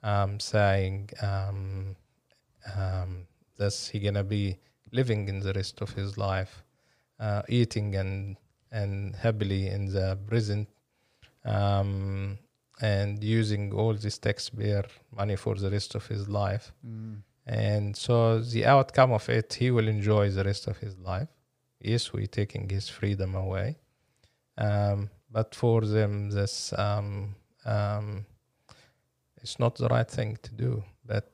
um, saying, um, um, that's he gonna be living in the rest of his life, uh, eating and and happily in the prison, um, and using all this taxpayer money for the rest of his life?" Mm. And so the outcome of it, he will enjoy the rest of his life. Yes, we're taking his freedom away. Um, but for them, this um, um, it's not the right thing to do But